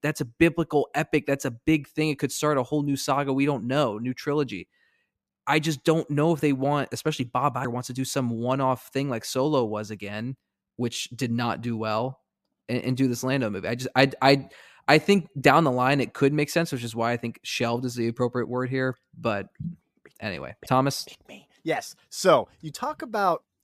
That's a biblical epic. That's a big thing. It could start a whole new saga. We don't know new trilogy. I just don't know if they want, especially Bob Iger wants to do some one-off thing like Solo was again, which did not do well, and and do this Lando movie. I just, I, I, I think down the line it could make sense, which is why I think shelved is the appropriate word here, but anyway thomas Pick me. Pick me. yes so you talk about